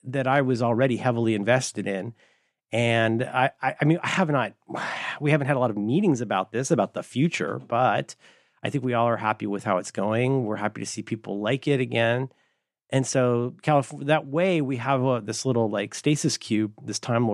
that I was already heavily invested in. And I, I, I mean, I have not, we haven't had a lot of meetings about this, about the future, but I think we all are happy with how it's going. We're happy to see people like it again. And so California, that way, we have a, this little like stasis cube, this Time